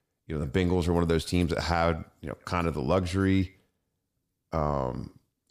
You know, the Bengals are one of those teams that had, you know, kind of the luxury um